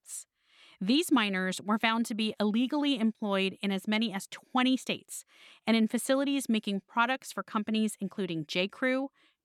These minors were found to be illegally employed in as many as 20 states and in facilities making products for companies including J.Crew,